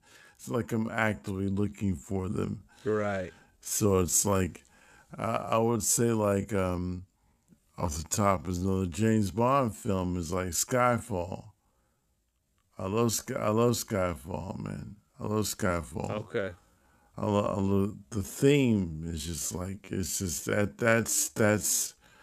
It's like I'm actively looking for them, right? So it's like uh, I would say like um, off the top is another James Bond film is like Skyfall. I love Sky- I love Skyfall, man. I love Skyfall. Okay, I lo- I lo- the theme is just like it's just that, that's that's.